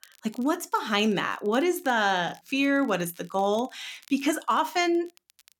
Like, what's behind that? What is the fear? What is the goal? Because often